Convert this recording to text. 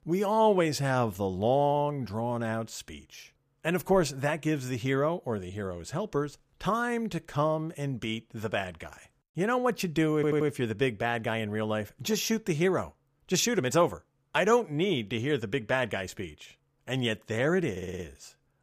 We always have the long, drawn out speech. And of course, that gives the hero, or the hero's helpers, time to come and beat the bad guy. You know what you do if you're the big bad guy in real life? Just shoot the hero. Just shoot him, it's over. I don't need to hear the big bad guy speech. And yet, there it is.